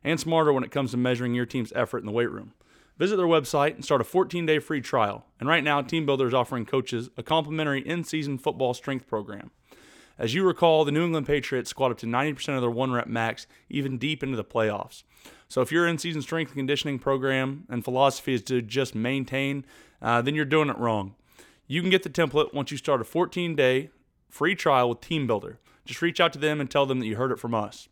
and smarter when it comes to measuring your team's effort in the weight room. Visit their website and start a 14-day free trial. And right now, TeamBuilder is offering coaches a complimentary in-season football strength program. As you recall, the New England Patriots squad up to 90% of their one-rep max even deep into the playoffs. So, if you're in season strength and conditioning program and philosophy is to just maintain, uh, then you're doing it wrong. You can get the template once you start a 14 day free trial with Team Builder. Just reach out to them and tell them that you heard it from us.